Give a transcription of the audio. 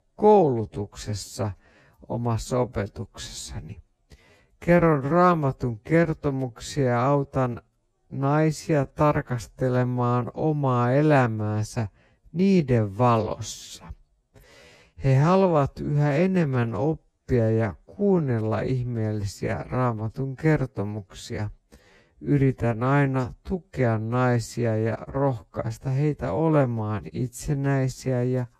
koulutuksessa omassa opetuksessani. Kerron raamatun kertomuksia ja autan naisia tarkastelemaan omaa elämäänsä niiden valossa. He haluavat yhä enemmän oppia ja kuunnella ihmeellisiä raamatun kertomuksia. Yritän aina tukea naisia ja rohkaista heitä olemaan itsenäisiä ja